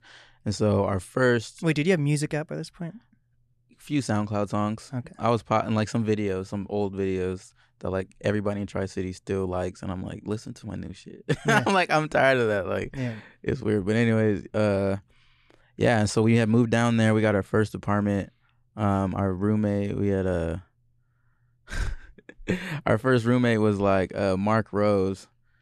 And so our first. Wait, did you have music app by this point? Few SoundCloud songs. Okay. I was potting like some videos, some old videos that like everybody in Tri City still likes. And I'm like, listen to my new shit. Yeah. I'm like, I'm tired of that. Like, yeah. it's weird. But anyways, uh, yeah. So we had moved down there. We got our first apartment. Um, our roommate. We had uh, a our first roommate was like uh, Mark Rose.